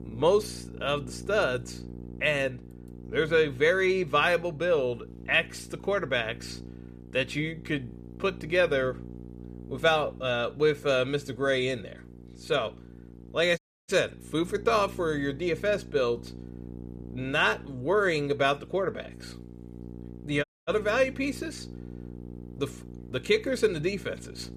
most of the studs, and there's a very viable build. X the quarterbacks that you could put together without uh, with uh, Mister Gray in there. So, like I said, food for thought for your DFS builds. Not worrying about the quarterbacks, the other value pieces, the the kickers and the defenses.